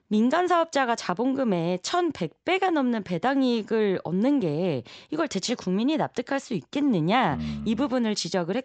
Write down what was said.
민간 사업자가 자본금에 1,100배가 넘는 배당이익을 얻는 게 이걸 대체 국민이 납득할 수 있겠느냐, 음. 이 부분을 지적을